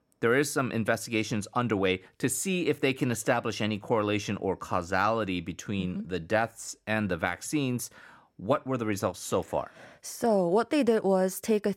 There is some investigations underway to see if they can establish any correlation or causality between the deaths and the vaccines. What were the results so far? So, what they did was take a